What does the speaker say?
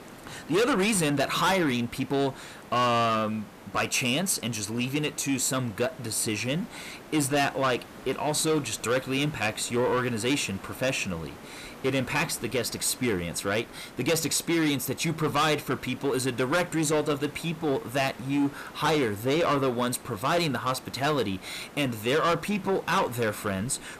The other reason that hiring people um, by chance and just leaving it to some gut decision is that, like, it also just directly impacts your organization professionally. It impacts the guest experience, right? The guest experience that you provide for people is a direct result of the people that you hire. They are the ones providing the hospitality. And there are people out there, friends,